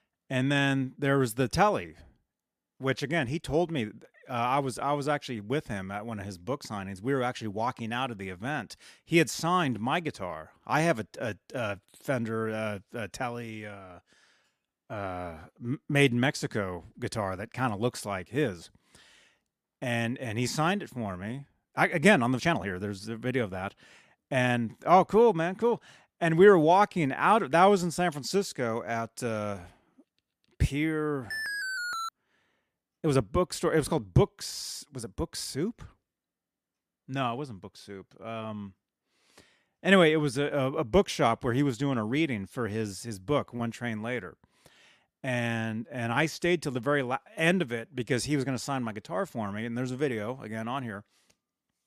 And then there was the telly, which again he told me. Th- uh, I was I was actually with him at one of his book signings. We were actually walking out of the event. He had signed my guitar. I have a a, a Fender uh, a Tele, uh, uh made in Mexico guitar that kind of looks like his, and and he signed it for me I, again on the channel here. There's a video of that, and oh cool man, cool. And we were walking out. That was in San Francisco at uh, Pier. It was a bookstore. It was called Books. Was it Book Soup? No, it wasn't Book Soup. Um, anyway, it was a a bookshop where he was doing a reading for his his book. One train later, and and I stayed till the very la- end of it because he was going to sign my guitar for me. And there's a video again on here.